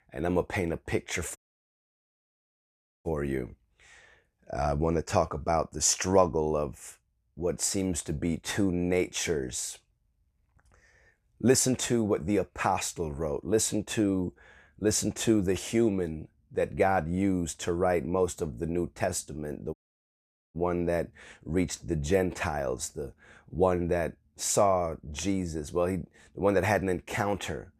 and i'm going to paint a picture for you i want to talk about the struggle of what seems to be two natures listen to what the apostle wrote listen to listen to the human that God used to write most of the New Testament, the one that reached the Gentiles, the one that saw Jesus. Well, he, the one that had an encounter